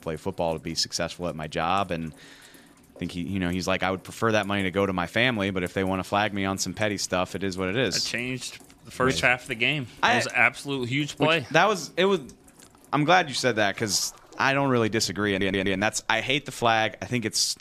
play football to be successful at my job. And I think he, you know, he's like, I would prefer that money to go to my family, but if they want to flag me on some petty stuff, it is what it is. I changed the first right. half of the game. It was an absolute huge play. Which, that was, it was, I'm glad you said that because I don't really disagree, and that's I hate the flag. I think it's.